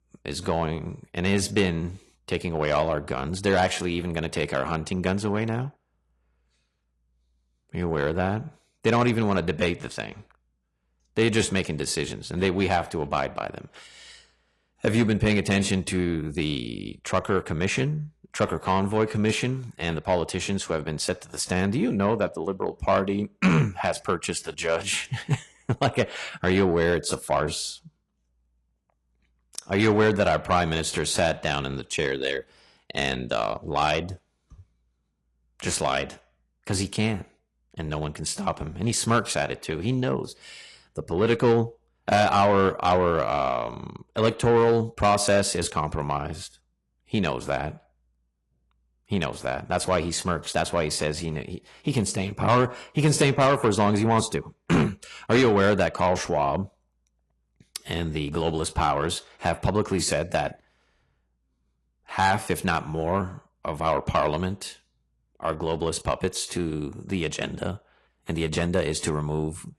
is going and has been taking away all our guns? They're actually even going to take our hunting guns away now. Are you aware of that? They don't even want to debate the thing. They're just making decisions, and they, we have to abide by them. Have you been paying attention to the trucker commission, trucker convoy commission, and the politicians who have been set to the stand? Do you know that the Liberal Party has purchased the judge? like a judge? Like, are you aware it's a farce? Are you aware that our Prime Minister sat down in the chair there and uh, lied, just lied, because he can, and no one can stop him, and he smirks at it too. He knows the political. Uh, our our um, electoral process is compromised. He knows that. He knows that. That's why he smirks. That's why he says he kn- he, he can stay in power. He can stay in power for as long as he wants to. are you aware that Karl Schwab and the globalist powers have publicly said that half, if not more, of our parliament are globalist puppets to the agenda. And the agenda is to remove